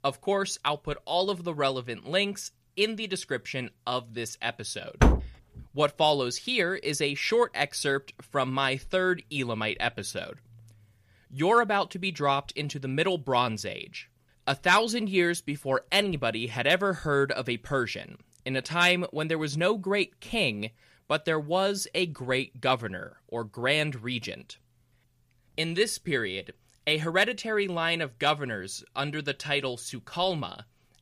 Of course, I'll put all of the relevant links in the description of this episode. What follows here is a short excerpt from my third Elamite episode. You're about to be dropped into the Middle Bronze Age, a thousand years before anybody had ever heard of a Persian, in a time when there was no great king but there was a great governor, or grand regent. In this period, a hereditary line of governors under the title Sukalma